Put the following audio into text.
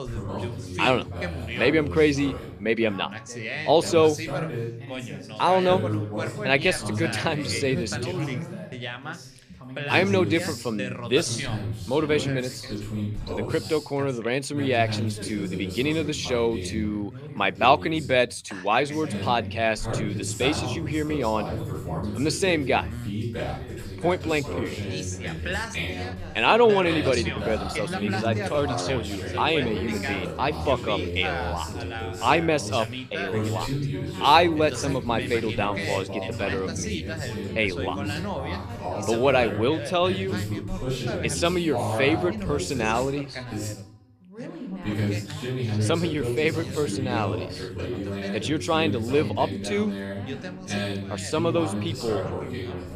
I don't know. Maybe I'm crazy. Maybe I'm not. Also, I don't know. And I guess it's a good time to say this too. I am no different from this Motivation Minutes. To the crypto corner, the ransom reactions to the beginning of the show, to my balcony bets, to wise words podcast, to the spaces you hear me on. I'm the same guy, point blank, period. And I don't want anybody to compare themselves to me because I already told you I am a human being. I fuck up a lot. I mess up a lot. I let some of my fatal downfalls get the better of me a lot. But what I will tell you. Is some of your favorite personalities, some of your favorite personalities that you're trying to live up to are some of those people